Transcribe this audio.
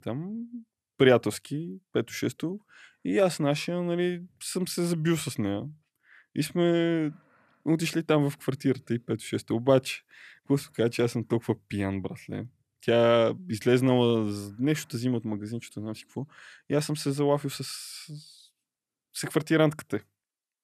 там, приятелски, пето шесто, и аз нашия, нали, съм се забил с нея. И сме отишли там в квартирата и пето шесто. Обаче, какво се че аз съм толкова пиян, братле. Тя излезнала с... нещо да взима от магазинчето, не знам си какво. И аз съм се залафил с... с... с квартирантката.